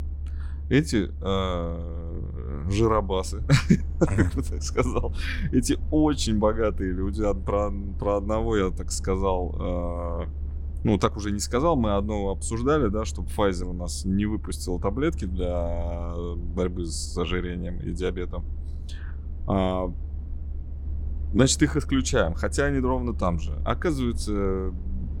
эти жиробасы, как бы так сказал, эти очень богатые люди, про одного я так сказал, ну, так уже не сказал, мы одно обсуждали, да, чтобы Pfizer у нас не выпустил таблетки для борьбы с ожирением и диабетом. Значит, их исключаем, хотя они ровно там же. Оказывается,